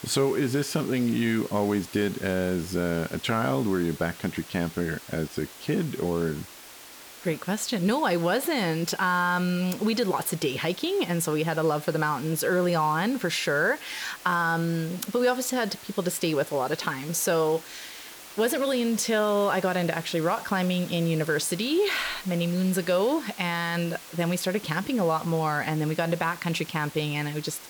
so is this something you always did as a, a child were you a backcountry camper as a kid or great question no i wasn't um, we did lots of day hiking and so we had a love for the mountains early on for sure um, but we also had people to stay with a lot of times so wasn't really until I got into actually rock climbing in university many moons ago, and then we started camping a lot more, and then we got into backcountry camping, and I just